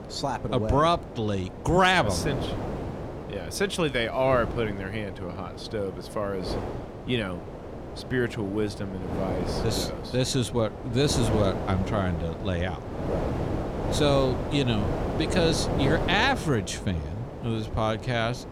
slap it away. abruptly. Yeah. Grab Essential. Yeah, essentially they are putting their hand to a hot stove as far as you know spiritual wisdom and advice this, goes. This is what this is what I'm trying to lay out. Right. So you know. Because your average fan of this podcast